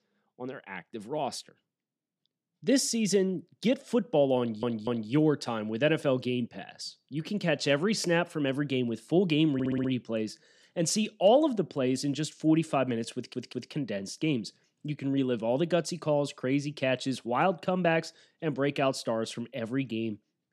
on their active roster. This season, get football on your time with NFL Game Pass. You can catch every snap from every game with full game replays and see all of the plays in just 45 minutes with condensed games. You can relive all the gutsy calls, crazy catches, wild comebacks, and breakout stars from every game